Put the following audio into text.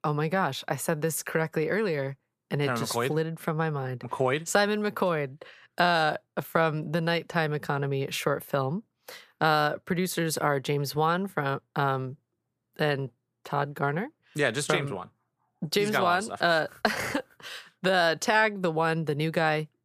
oh my gosh, I said this correctly earlier and it Simon just McCoyed? flitted from my mind. McCoy? Simon McCoy uh, from The Nighttime Economy Short Film. Uh, producers are James Wan from um, and Todd Garner. Yeah, just from- James Wan. He's James Wan. Got a lot of stuff. Uh, The Tag, The One, The New Guy,